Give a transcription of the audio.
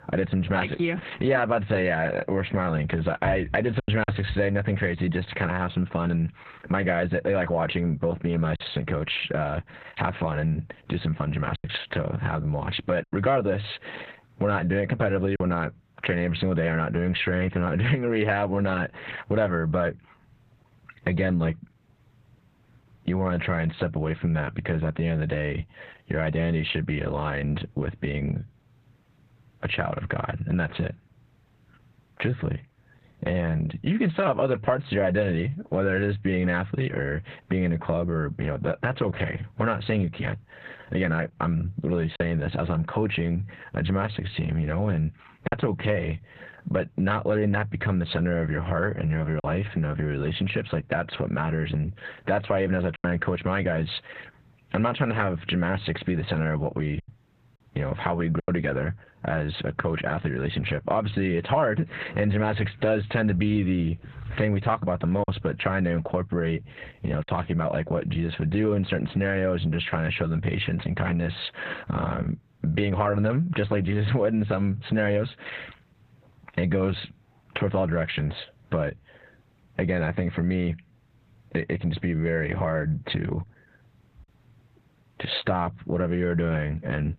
i did some gymnastics like you. yeah yeah i about to say yeah we're smiling because I, I, I did some gymnastics today nothing crazy just to kind of have some fun and my guys they like watching both me and my assistant coach uh, have fun and do some fun gymnastics to have them watch. But regardless, we're not doing it competitively. We're not training every single day. We're not doing strength. We're not doing rehab. We're not whatever. But again, like you want to try and step away from that because at the end of the day, your identity should be aligned with being a child of God. And that's it, truthfully. And you can still have other parts of your identity, whether it is being an athlete or being in a club, or, you know, that, that's okay. We're not saying you can't. Again, I, I'm literally saying this as I'm coaching a gymnastics team, you know, and that's okay. But not letting that become the center of your heart and your, of your life and of your relationships, like that's what matters. And that's why, even as I try and coach my guys, I'm not trying to have gymnastics be the center of what we, you know, of how we grow together. As a coach athlete relationship, obviously it's hard, and gymnastics does tend to be the thing we talk about the most. But trying to incorporate, you know, talking about like what Jesus would do in certain scenarios and just trying to show them patience and kindness, um, being hard on them, just like Jesus would in some scenarios, it goes towards all directions. But again, I think for me, it, it can just be very hard to just stop whatever you're doing and